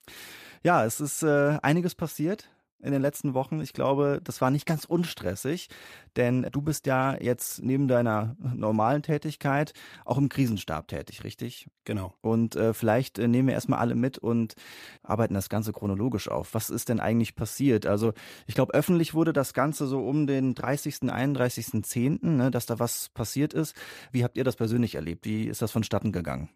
Ja, es ist einiges passiert. In den letzten Wochen. Ich glaube, das war nicht ganz unstressig. Denn du bist ja jetzt neben deiner normalen Tätigkeit auch im Krisenstab tätig, richtig? Genau. Und äh, vielleicht nehmen wir erstmal alle mit und arbeiten das Ganze chronologisch auf. Was ist denn eigentlich passiert? Also, ich glaube, öffentlich wurde das Ganze so um den 30. 30.31.10., ne, dass da was passiert ist. Wie habt ihr das persönlich erlebt? Wie ist das vonstatten gegangen?